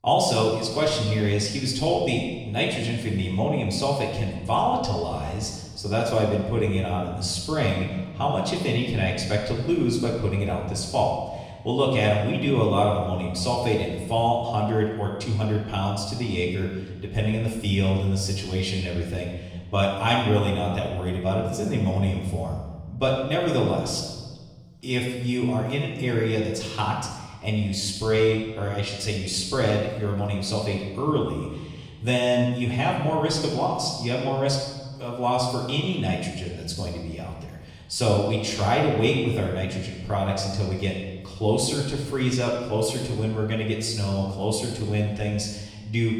Also, his question here is he was told the Nitrogen from the ammonium sulfate can volatilize, so that's why I've been putting it on in the spring. How much, if any, can I expect to lose by putting it out this fall? Well, look, Adam, we do a lot of ammonium sulfate in the fall 100 or 200 pounds to the acre, depending on the field and the situation and everything. But I'm really not that worried about it. It's in the ammonium form. But nevertheless, if you are in an area that's hot and you spray, or I should say, you spread your ammonium sulfate early, then you have more risk of loss you have more risk of loss for any nitrogen that's going to be out there so we try to wait with our nitrogen products until we get closer to freeze up closer to when we're going to get snow closer to when things do